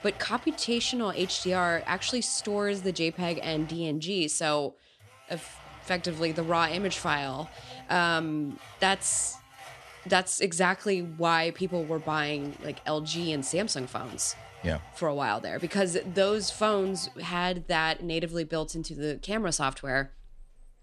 But computational HDR actually stores the JPEG and DNG, so effectively the raw image file. Um, that's. That's exactly why people were buying like LG and Samsung phones yeah. for a while there, because those phones had that natively built into the camera software,